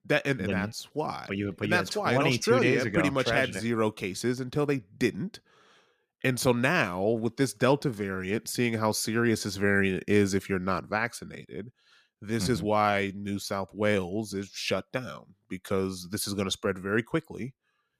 that and, and that's why but you and you that's why Australia days ago, pretty I'm much tragic. had zero cases until they didn't. And so now with this Delta variant, seeing how serious this variant is if you're not vaccinated, this mm-hmm. is why New South Wales is shut down, because this is going to spread very quickly